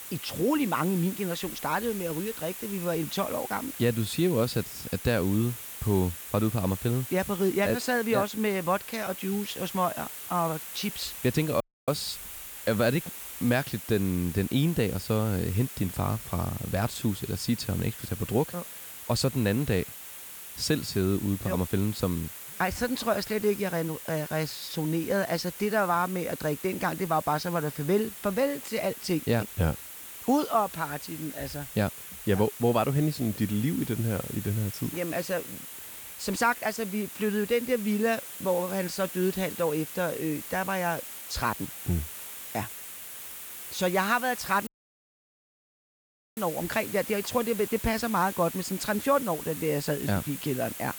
i mange i min generation startede med at ryge og drikke, da vi var 11-12 år gamle. Ja, du siger jo også, at at derude på var du ude på Amagerfælden. Ja, på ja, at, der sad vi ja. også med vodka og juice og smøger og, og chips. Jeg tænker også, er det ikke mærkeligt den den ene dag og så uh, hente din far fra værtshus eller sige til ham, man ikke skulle tage på druk, ja. og så den anden dag selv sidde ude på Ammerfældet som Nej, sådan tror jeg slet ikke, jeg resonerede. Altså, det der var med at drikke dengang, det var bare, så var der farvel, farvel til alting. ting. Ja, ja. Ud over partiden, altså. Ja. Ja, ja. Hvor, hvor, var du hen i sådan dit liv i den, her, i den her tid? Jamen, altså, som sagt, altså, vi flyttede jo den der villa, hvor han så døde et halvt år efter. Øh, der var jeg 13. Mm. Ja. Så jeg har været 13 år omkring det. Jeg tror, det, det passer meget godt med sådan 13-14 år, da jeg sad i ja. Ja, ja. ja. Og ja. Hvad,